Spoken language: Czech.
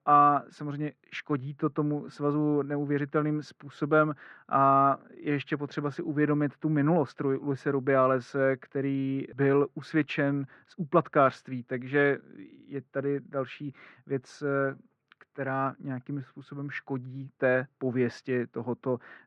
a samozřejmě škodí to tomu svazu neuvěřitelným způsobem. A je ještě potřeba si uvědomit tu minulost Luise Rubiales, který byl usvědčen z úplatkářství. Takže je tady další věc která nějakým způsobem škodí té pověsti tohoto